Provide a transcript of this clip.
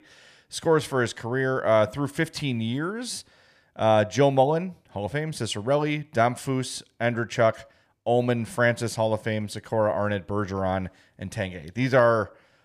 Scores for his career uh, through 15 years. Uh, Joe Mullen, Hall of Fame, Cicerelli, Dom Fus, Andrew Chuck, Omen, Francis, Hall of Fame, Sakura Arnett, Bergeron, and Tange These